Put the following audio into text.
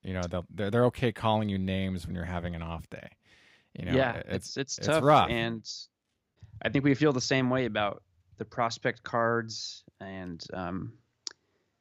You know, they are okay calling you names when you're having an off day. You know, yeah, it's, it's it's tough. It's and I think we feel the same way about the prospect cards and um,